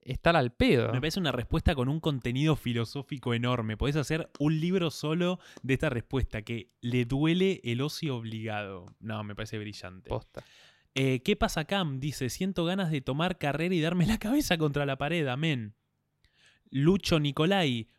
estar al pedo. Me parece una respuesta con un contenido filosófico enorme. Podés hacer un libro solo de esta respuesta: Que le duele el ocio obligado. No, me parece brillante. Posta. Eh, ¿Qué pasa, Cam? Dice: Siento ganas de tomar carrera y darme la cabeza contra la pared. Amén. Lucho Nicolai,